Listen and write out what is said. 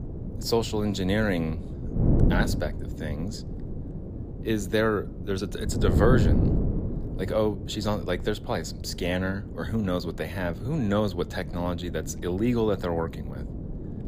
the social engineering aspect of things is there there's a, it's a diversion like oh she's on like there's probably some scanner or who knows what they have who knows what technology that's illegal that they're working with